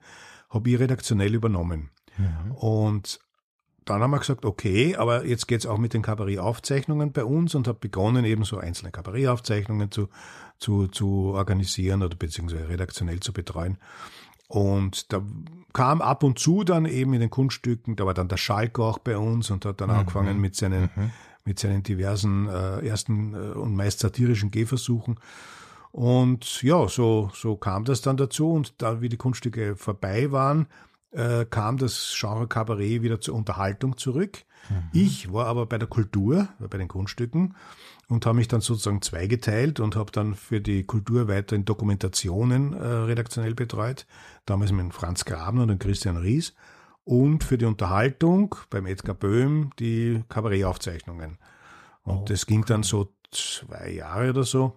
habe ich redaktionell übernommen. Mhm. Und dann haben wir gesagt, okay, aber jetzt geht's auch mit den Kabarettaufzeichnungen bei uns und habe begonnen, eben so einzelne Kabarettaufzeichnungen zu, zu, zu organisieren oder beziehungsweise redaktionell zu betreuen. Und da kam ab und zu dann eben in den Kunststücken, da war dann der Schalk auch bei uns und hat dann mhm. angefangen mit seinen, mhm. mit seinen diversen äh, ersten und meist satirischen Gehversuchen. Und ja, so, so kam das dann dazu und da, wie die Kunststücke vorbei waren, äh, kam das Genre Cabaret wieder zur Unterhaltung zurück. Mhm. Ich war aber bei der Kultur, bei den Kunststücken. Und habe mich dann sozusagen zweigeteilt und habe dann für die Kultur weiter in Dokumentationen äh, redaktionell betreut, damals mit dem Franz Graben und dem Christian Ries. Und für die Unterhaltung beim Edgar Böhm die Kabarettaufzeichnungen. Und okay. das ging dann so zwei Jahre oder so.